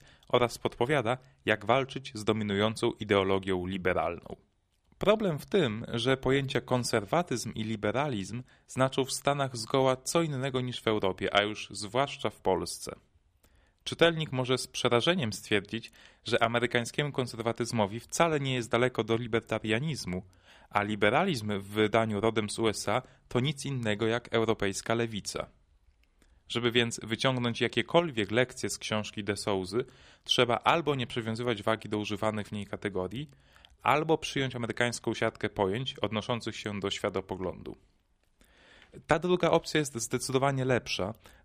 oraz podpowiada, jak walczyć z dominującą ideologią liberalną. Problem w tym, że pojęcia konserwatyzm i liberalizm znaczą w Stanach zgoła co innego niż w Europie, a już zwłaszcza w Polsce. Czytelnik może z przerażeniem stwierdzić, że amerykańskiemu konserwatyzmowi wcale nie jest daleko do libertarianizmu, a liberalizm w wydaniu Rodem z USA to nic innego jak europejska lewica. Żeby więc wyciągnąć jakiekolwiek lekcje z książki de Sousy, trzeba albo nie przywiązywać wagi do używanych w niej kategorii, albo przyjąć amerykańską siatkę pojęć odnoszących się do świadopoglądu. Ta druga opcja jest zdecydowanie lepsza,